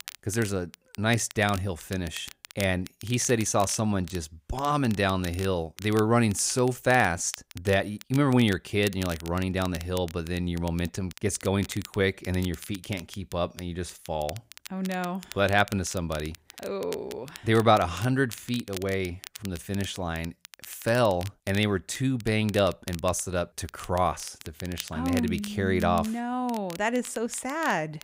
cuz there's a nice downhill finish and he said he saw someone just bombing down the hill. They were running so fast that you remember when you're a kid and you're like running down the hill but then your momentum gets going too quick and then your feet can't keep up and you just fall. Oh no. What happened to somebody? Oh. They were about 100 feet away from the finish line, fell and they were too banged up and busted up to cross the finish line. Oh, they had to be carried no. off. No. That is so sad.